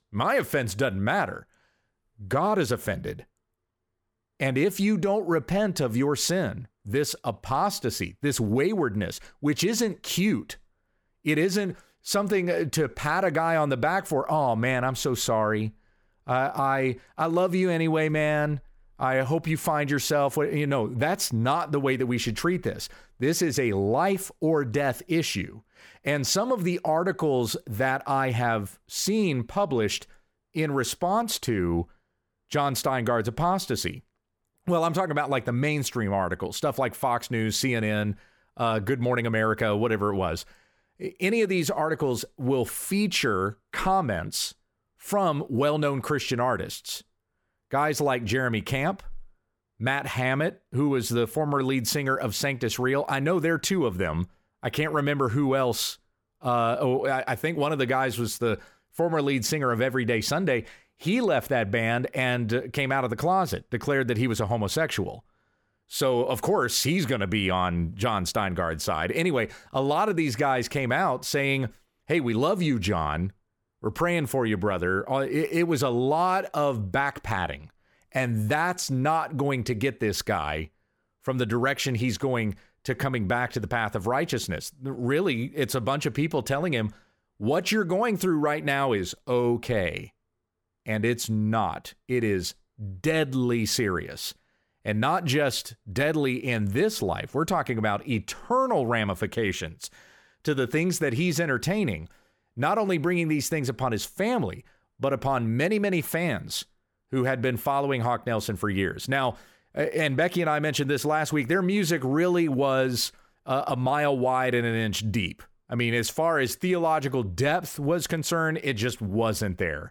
my offense doesn't matter. God is offended. And if you don't repent of your sin, this apostasy, this waywardness, which isn't cute, it isn't something to pat a guy on the back for, oh man, I'm so sorry. I, I I love you anyway, man. I hope you find yourself you know, that's not the way that we should treat this. This is a life or death issue. And some of the articles that I have seen published in response to, John Steingard's apostasy. Well, I'm talking about like the mainstream articles, stuff like Fox News, CNN, uh, Good Morning America, whatever it was. Any of these articles will feature comments from well known Christian artists. Guys like Jeremy Camp, Matt Hammett, who was the former lead singer of Sanctus Real. I know there are two of them. I can't remember who else. Uh, oh, I think one of the guys was the former lead singer of Everyday Sunday. He left that band and came out of the closet declared that he was a homosexual. So of course he's going to be on John Steingard's side. Anyway, a lot of these guys came out saying, "Hey, we love you, John. We're praying for you, brother." It was a lot of back padding, And that's not going to get this guy from the direction he's going to coming back to the path of righteousness. Really, it's a bunch of people telling him, "What you're going through right now is okay." And it's not. It is deadly serious. And not just deadly in this life. We're talking about eternal ramifications to the things that he's entertaining, not only bringing these things upon his family, but upon many, many fans who had been following Hawk Nelson for years. Now, and Becky and I mentioned this last week their music really was a mile wide and an inch deep. I mean as far as theological depth was concerned it just wasn't there.